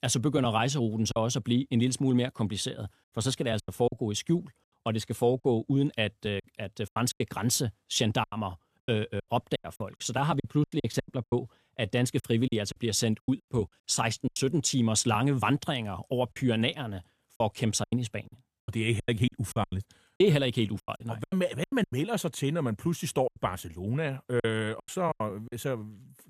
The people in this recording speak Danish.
at så begynder rejseruten så også at blive en lille smule mere kompliceret, for så skal det altså foregå i skjul, og det skal foregå uden, at, at franske grænsegendarmer øh, opdager folk. Så der har vi pludselig eksempler på, at danske frivillige altså bliver sendt ud på 16-17 timers lange vandringer over pyrenæerne for at kæmpe sig ind i Spanien. Og det er heller ikke helt ufarligt. Det er heller ikke helt ufarligt, nej. Og hvad, hvad, er det, man melder sig til, når man pludselig står i Barcelona, øh, og så, så,